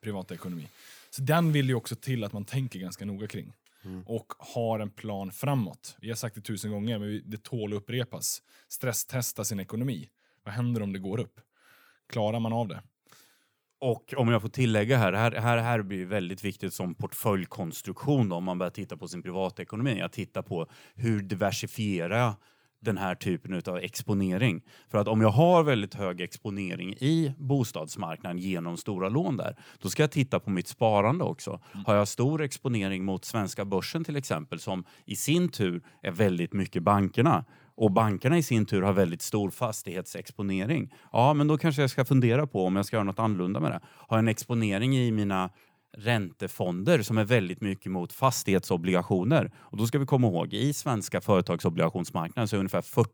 Privata ekonomi Så den vill ju också till att man tänker ganska noga kring. Mm. Och har en plan framåt. Vi har sagt det tusen gånger, men det tål att upprepas. Stresstesta sin ekonomi. Vad händer om det går upp? Klarar man av det? Och Om jag får tillägga, det här, här, här blir väldigt viktigt som portföljkonstruktion då, om man börjar titta på sin privatekonomi, att titta på hur diversifiera den här typen av exponering? För att om jag har väldigt hög exponering i bostadsmarknaden genom stora lån där, då ska jag titta på mitt sparande också. Har jag stor exponering mot svenska börsen till exempel, som i sin tur är väldigt mycket bankerna, och bankerna i sin tur har väldigt stor fastighetsexponering. Ja, men då kanske jag ska fundera på om jag ska göra något annorlunda med det. Har jag en exponering i mina räntefonder som är väldigt mycket mot fastighetsobligationer och då ska vi komma ihåg, i svenska företagsobligationsmarknaden så är ungefär